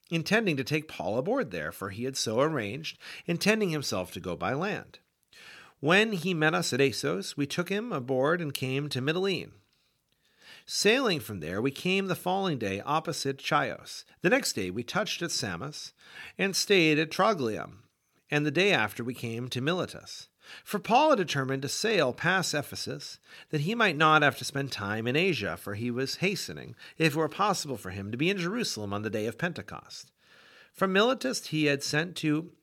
intending to take Paul aboard there, for he had so arranged, intending himself to go by land. When he met us at Asos, we took him aboard and came to Mytilene. Sailing from there, we came the following day opposite Chios. The next day we touched at Samos, and stayed at Troglium. And the day after we came to Miletus. For Paul had determined to sail past Ephesus, that he might not have to spend time in Asia, for he was hastening, if it were possible for him, to be in Jerusalem on the day of Pentecost. From Miletus he had sent to